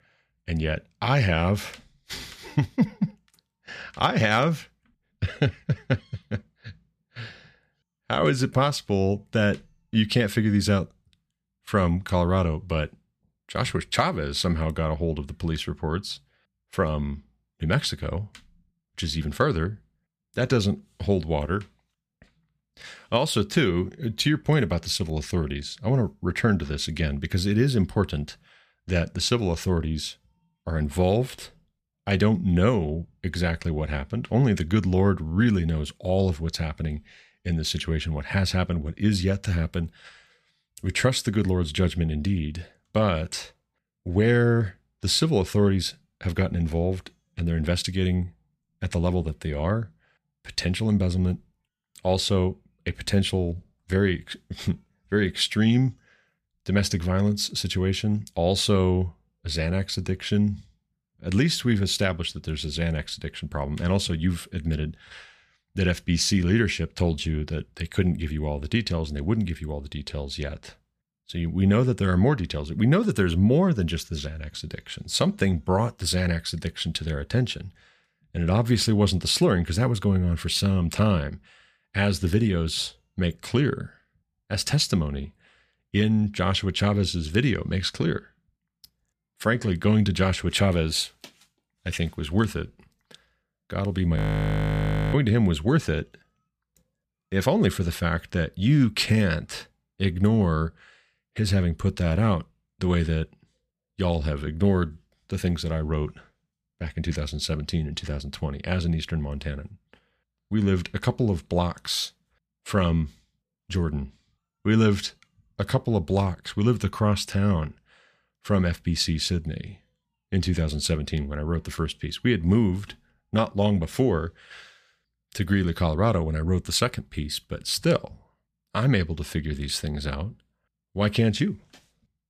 And yet I have. I have. how is it possible that you can't figure these out from Colorado? But Joshua Chavez somehow got a hold of the police reports from New Mexico, which is even further. That doesn't hold water. Also, too, to your point about the civil authorities, I want to return to this again because it is important that the civil authorities are involved. I don't know exactly what happened, only the good Lord really knows all of what's happening in this situation, what has happened, what is yet to happen. We trust the good Lord's judgment indeed, but where the civil authorities have gotten involved and they're investigating at the level that they are potential embezzlement also a potential very very extreme domestic violence situation also a Xanax addiction at least we've established that there's a Xanax addiction problem and also you've admitted that FBC leadership told you that they couldn't give you all the details and they wouldn't give you all the details yet so you, we know that there are more details we know that there's more than just the Xanax addiction something brought the Xanax addiction to their attention and it obviously wasn't the slurring because that was going on for some time as the videos make clear as testimony in joshua chavez's video makes clear frankly going to joshua chavez i think was worth it god'll be my going to him was worth it if only for the fact that you can't ignore his having put that out the way that y'all have ignored the things that i wrote back in 2017 and 2020 as an eastern montana we lived a couple of blocks from Jordan. We lived a couple of blocks. We lived across town from FBC Sydney in 2017 when I wrote the first piece. We had moved not long before to Greeley, Colorado when I wrote the second piece, but still, I'm able to figure these things out. Why can't you?